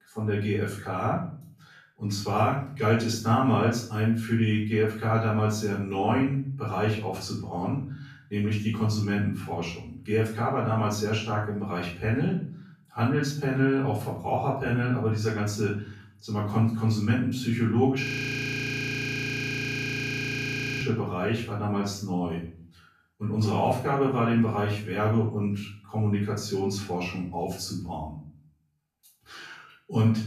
von der GfK. Und zwar galt es damals, einen für die GfK damals sehr neuen Bereich aufzubauen, nämlich die Konsumentenforschung. GfK war damals sehr stark im Bereich Panel, Handelspanel, auch Verbraucherpanel, aber dieser ganze sagen wir, konsumentenpsychologische Bereich war damals neu. Und unsere Aufgabe war, den Bereich Werbe- und Kommunikationsforschung aufzubauen. Und